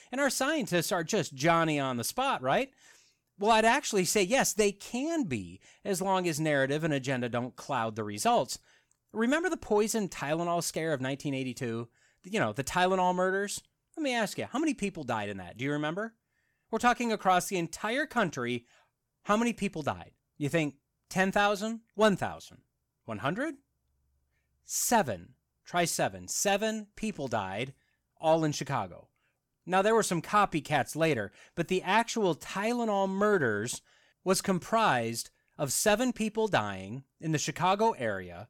and our scientists are just Johnny on the spot, right? Well, I'd actually say yes, they can be as long as narrative and agenda don't cloud the results. Remember the poison Tylenol scare of 1982? You know, the Tylenol murders? Let me ask you, how many people died in that? Do you remember? We're talking across the entire country. How many people died? You think 10,000? 1,000? 100? Seven. Try seven. Seven people died all in Chicago. Now there were some copycats later, but the actual Tylenol murders was comprised of 7 people dying in the Chicago area